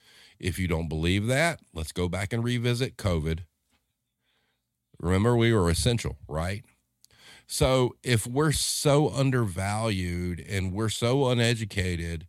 If you don't believe that, let's go back and revisit COVID. Remember, we were essential, right? So, if we're so undervalued and we're so uneducated,